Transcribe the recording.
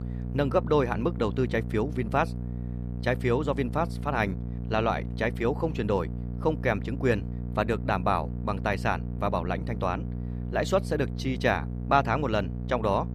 nâng gấp đôi hạn mức đầu tư trái phiếu VinFast. Trái phiếu do VinFast phát hành là loại trái phiếu không chuyển đổi, không kèm chứng quyền và được đảm bảo bằng tài sản và bảo lãnh thanh toán. Lãi suất sẽ được chi trả 3 tháng một lần, trong đó